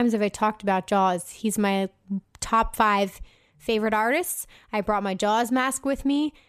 have I talked about Jaws? He's my top five favorite artists. I brought my Jaws mask with me